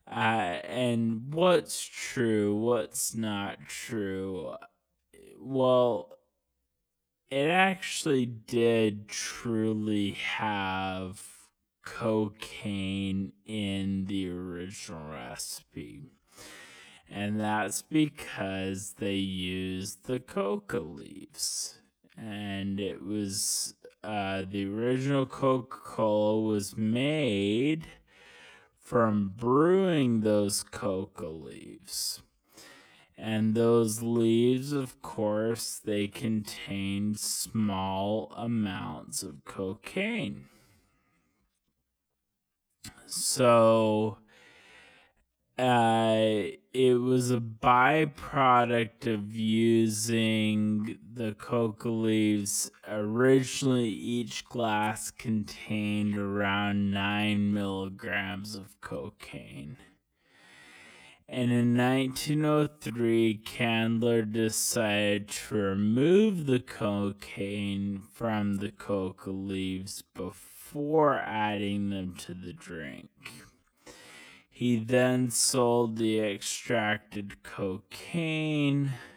and what's true? What's not true? Well, it actually did truly have cocaine in the original recipe and that's because they used the coca leaves and it was uh, the original coca-cola was made from brewing those coca leaves and those leaves of course they contained small amounts of cocaine so uh, it was a byproduct of using the coca leaves originally each glass contained around 9 milligrams of cocaine and in 1903, Candler decided to remove the cocaine from the coca leaves before adding them to the drink. He then sold the extracted cocaine